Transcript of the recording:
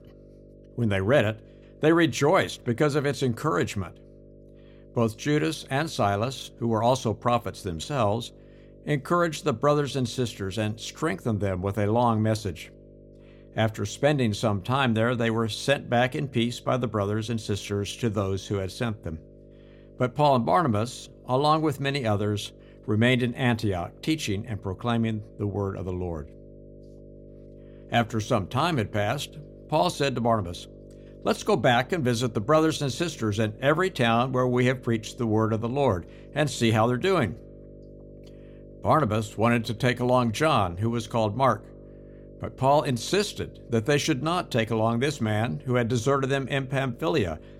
When they read it, they rejoiced because of its encouragement. Both Judas and Silas, who were also prophets themselves, encouraged the brothers and sisters and strengthened them with a long message. After spending some time there, they were sent back in peace by the brothers and sisters to those who had sent them. But Paul and Barnabas, along with many others, remained in Antioch teaching and proclaiming the word of the Lord. After some time had passed, Paul said to Barnabas, Let's go back and visit the brothers and sisters in every town where we have preached the word of the Lord and see how they're doing. Barnabas wanted to take along John, who was called Mark. But Paul insisted that they should not take along this man who had deserted them in Pamphylia